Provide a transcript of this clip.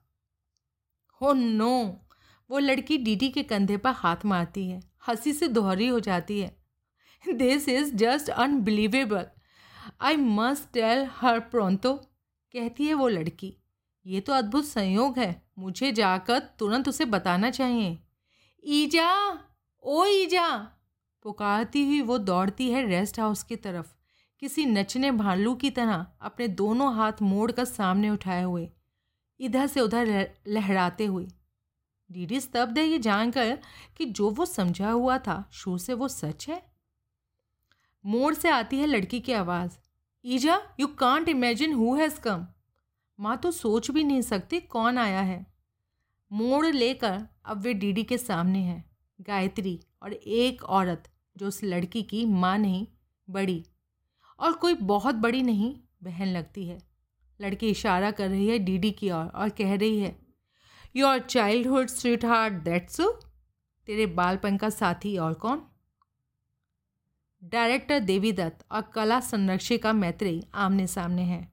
हो नो वो लड़की डीडी के कंधे पर हाथ मारती है हंसी से दोहरी हो जाती है this is just unbelievable I must tell her प्रॉन्तो कहती है वो लड़की ये तो अद्भुत संयोग है मुझे जाकर तुरंत उसे बताना चाहिए ईजा ओ ईजा पुकारती तो हुई वो दौड़ती है रेस्ट हाउस की तरफ किसी नचने भालू की तरह अपने दोनों हाथ मोड़ का सामने उठाए हुए इधर से उधर लहराते हुए डीडी स्तब्ध है ये जानकर कि जो वो समझा हुआ था शुरू से वो सच है मोड़ से आती है लड़की की आवाज ईजा you can't imagine who has come माँ तो सोच भी नहीं सकती कौन आया है मोड़ लेकर अब वे डीडी के सामने हैं गायत्री और एक औरत जो उस लड़की की माँ नहीं बड़ी और कोई बहुत बड़ी नहीं बहन लगती है लड़की इशारा कर रही है डीडी की ओर और, और कह रही है your childhood sweet heart that's तेरे बालपन का साथी और कौन डायरेक्टर देवीदत्त और कला संरक्षिका मैत्री आमने सामने हैं।